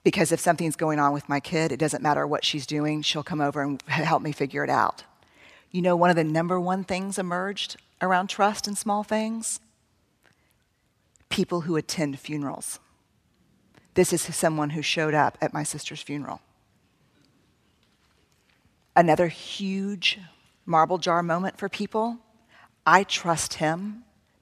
because if something's going on with my kid, it doesn't matter what she's doing, she'll come over and help me figure it out. You know, one of the number one things emerged around trust in small things? People who attend funerals. This is someone who showed up at my sister's funeral. Another huge marble jar moment for people. I trust him